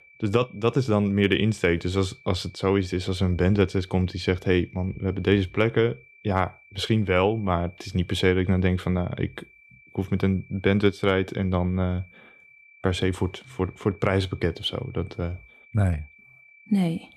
dus dat, dat is dan meer de insteek. Dus als, als het zoiets is, als er een bandwedstrijd komt die zegt, hey man, we hebben deze plekken. Ja, misschien wel, maar het is niet per se dat ik dan denk van, nou, ik, ik hoef met een bandwedstrijd en dan uh, per se voor het, voor, voor het prijspakket of zo. Nee. Uh, nee.